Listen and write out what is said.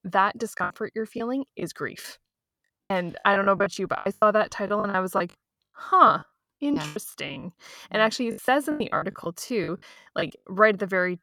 That Discomfort You're Feeling is Grief. And I don't know about you, but I saw that title and I was like, huh, interesting. Yeah. And actually, it says in the article, too, like right at the very